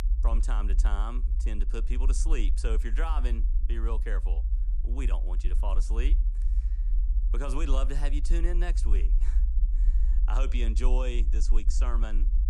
from time to time tend to put people to sleep. So if you're driving, be real careful. We don't want you to fall asleep because we'd love to have you tune in next week. I hope you enjoy this week's sermon,